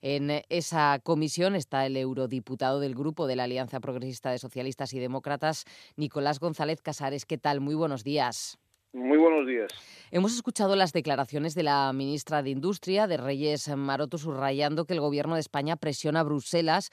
En esa comisión está el eurodiputado del Grupo de la Alianza Progresista de Socialistas y Demócratas, Nicolás González Casares. ¿Qué tal? Muy buenos días. Muy buenos días. Hemos escuchado las declaraciones de la ministra de Industria, de Reyes Maroto, subrayando que el gobierno de España presiona a Bruselas